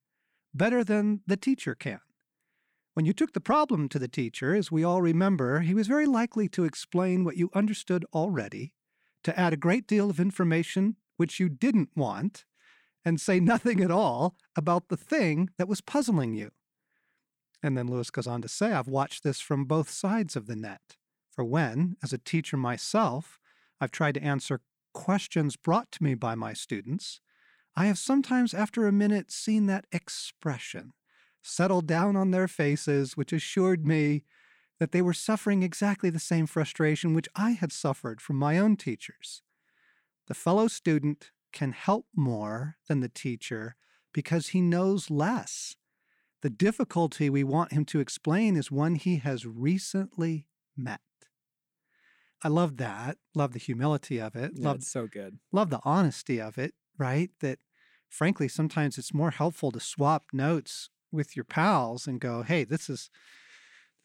better than the teacher can. When you took the problem to the teacher, as we all remember, he was very likely to explain what you understood already, to add a great deal of information which you didn't want, and say nothing at all about the thing that was puzzling you. And then Lewis goes on to say, I've watched this from both sides of the net. For when, as a teacher myself, I've tried to answer questions brought to me by my students, I have sometimes, after a minute, seen that expression settle down on their faces, which assured me that they were suffering exactly the same frustration which I had suffered from my own teachers. The fellow student can help more than the teacher because he knows less. The difficulty we want him to explain is one he has recently met. I love that. Love the humility of it. Love yeah, it's so good. Love the honesty of it. Right? That, frankly, sometimes it's more helpful to swap notes with your pals and go, "Hey, this is